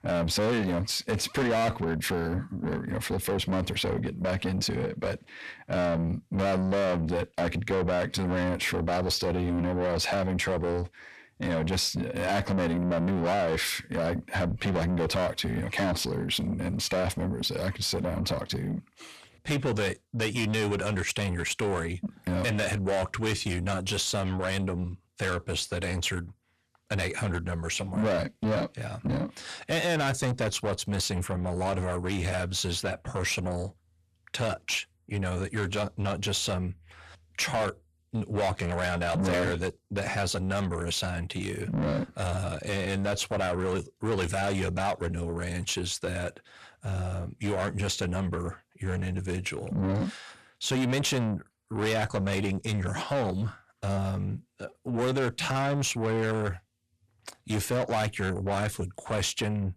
Um, so you know it's it's pretty awkward for you know for the first month or so getting back into it but um, but i loved that i could go back to the ranch for a bible study whenever i was having trouble you know just acclimating to my new life you know, i had people i can go talk to you know counselors and, and staff members that i could sit down and talk to. people that that you knew would understand your story yep. and that had walked with you not just some random therapist that answered. An 800 number somewhere. Right. Yeah. Yeah. Yeah. And, and I think that's what's missing from a lot of our rehabs is that personal touch, you know, that you're ju- not just some chart walking around out right. there that, that has a number assigned to you. Right. Uh, and, and that's what I really, really value about Renewal Ranch is that uh, you aren't just a number, you're an individual. Right. So you mentioned reacclimating in your home. Um, were there times where you felt like your wife would question